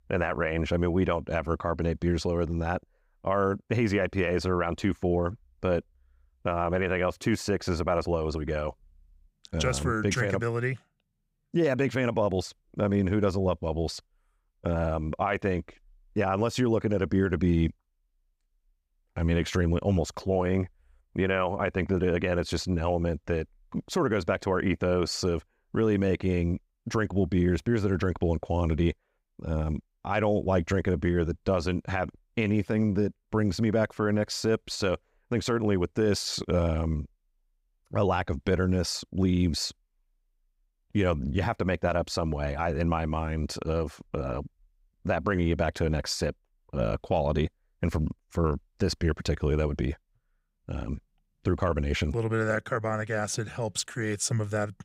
in that range. I mean, we don't ever carbonate beers lower than that. Our hazy IPAs are around 2.4, but um, anything else, 2.6 is about as low as we go. Um, just for drinkability? Of, yeah, big fan of bubbles. I mean, who doesn't love bubbles? Um, I think, yeah, unless you're looking at a beer to be, I mean, extremely, almost cloying, you know, I think that, again, it's just an element that sort of goes back to our ethos of really making drinkable beers, beers that are drinkable in quantity. Um, I don't like drinking a beer that doesn't have anything that, brings me back for a next sip so I think certainly with this um a lack of bitterness leaves you know you have to make that up some way I in my mind of uh, that bringing you back to a next sip uh quality and from for this beer particularly that would be um through carbonation a little bit of that carbonic acid helps create some of that